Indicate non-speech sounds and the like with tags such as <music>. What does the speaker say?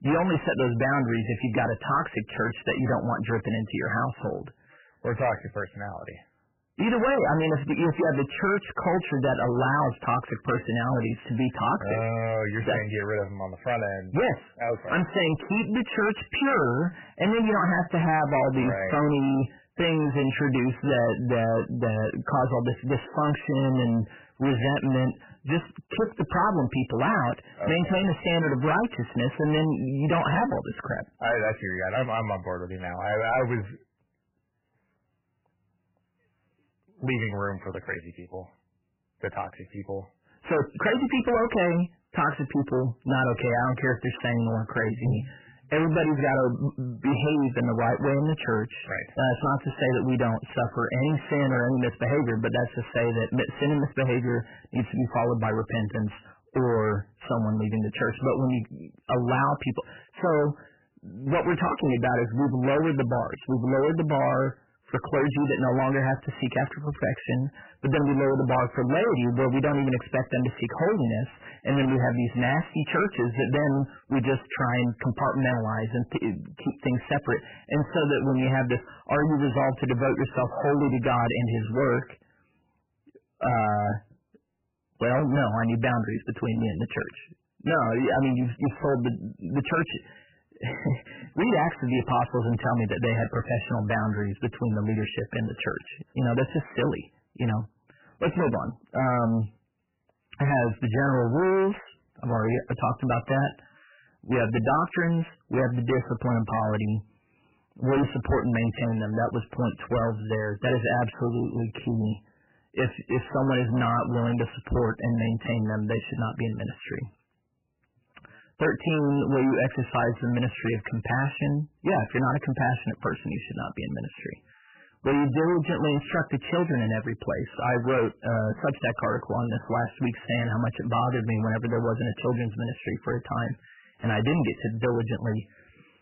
You only set those boundaries if you've got a toxic church that you don't want dripping into your household or a toxic personality. Either way, I mean, if if you have a church culture that allows toxic personalities to be toxic, oh, you're saying get rid of them on the front end. Yes, okay. I'm saying keep the church pure, and then you don't have to have all these right. phony. Things introduced that that that cause all this dysfunction and resentment. Just kick the problem people out. Okay. Maintain a standard of righteousness, and then you don't have all this crap. I see what you got. I'm, I'm on board with you now. I, I was leaving room for the crazy people, the toxic people. So crazy people okay, toxic people not okay. I don't care if they're sane or crazy. Mm-hmm. Everybody's got to behave in the right way in the church. And right. that's not to say that we don't suffer any sin or any misbehavior, but that's to say that sin and misbehavior needs to be followed by repentance or someone leaving the church. But when you allow people, so what we're talking about is we've lowered the bars, we've lowered the bar for clergy that no longer have to seek after perfection but then we lower the bar for laity where we don't even expect them to seek holiness and then we have these nasty churches that then we just try and compartmentalize and th- keep things separate and so that when you have this are you resolved to devote yourself wholly to god and his work uh, well no i need boundaries between me and the church no i mean you've, you've sold the, the church <laughs> Read Acts of the Apostles and tell me that they had professional boundaries between the leadership and the church. You know that's just silly. You know, let's move on. Um, has the general rules? I've already talked about that. We have the doctrines. We have the discipline and polity. Will you support and maintain them? That was point twelve. There, that is absolutely key. If if someone is not willing to support and maintain them, they should not be in ministry. 13 will you exercise the ministry of compassion? Yeah, if you're not a compassionate person, you should not be in ministry. Will you diligently instruct the children in every place? I wrote a Substack article on this last week saying how much it bothered me whenever there wasn't a children's ministry for a time and I didn't get to diligently